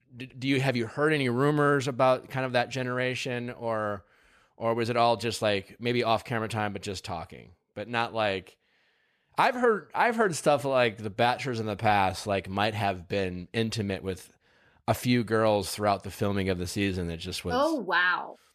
D- do you have you heard any rumors about kind of that generation or or was it all just like maybe off camera time, but just talking, but not like i've heard I've heard stuff like the Bachelors in the past like might have been intimate with a few girls throughout the filming of the season that just was oh wow oh